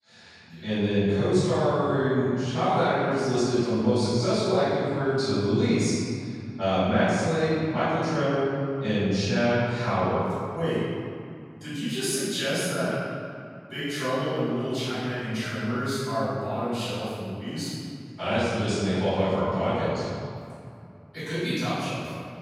yeah. and then co-starring child actors listed from the most successful acting career to the least: uh, Max Slade, Michael Trenor and Chad Power. Wait, did you just suggest that? Big Trouble and Little China and Tremors are bottom shelf movies. I suggesting they qualify for our podcast. It could be top shelf.